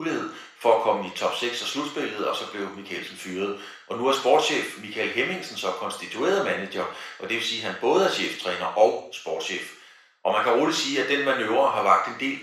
for at komme i top 6 og slutspillet, og så blev Mikkelsen fyret. Og nu er sportschef Michael Hemmingsen så konstitueret manager, og det vil sige, at han både er cheftræner og sportschef. Og man kan roligt sige, at den manøvre har vagt en del